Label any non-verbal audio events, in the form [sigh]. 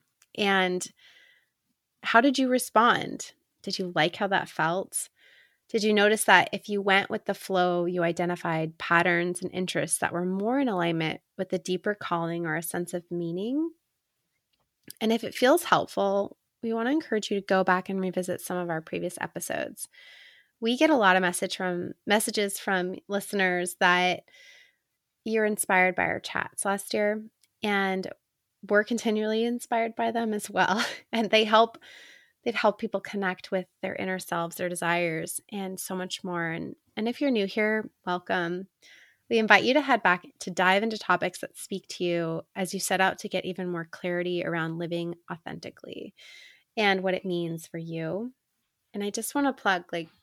and how did you respond did you like how that felt did you notice that if you went with the flow you identified patterns and interests that were more in alignment with a deeper calling or a sense of meaning and if it feels helpful we want to encourage you to go back and revisit some of our previous episodes we get a lot of message from messages from listeners that you're inspired by our chats last year, and we're continually inspired by them as well. [laughs] and they help—they've helped people connect with their inner selves, their desires, and so much more. And and if you're new here, welcome. We invite you to head back to dive into topics that speak to you as you set out to get even more clarity around living authentically and what it means for you. And I just want to plug, like